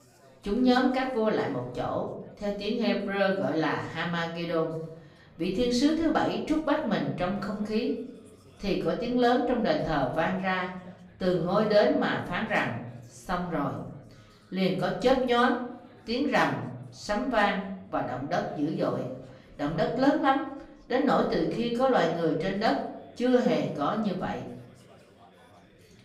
Chúng nhóm các vua lại một chỗ, theo tiếng Hebrew gọi là Hamagedon vị thiên sứ thứ bảy trút bắt mình trong không khí thì có tiếng lớn trong đền thờ vang ra từ ngôi đến mà phán rằng xong rồi liền có chớp nhoáng tiếng rầm sấm vang và động đất dữ dội động đất lớn lắm đến nỗi từ khi có loài người trên đất chưa hề có như vậy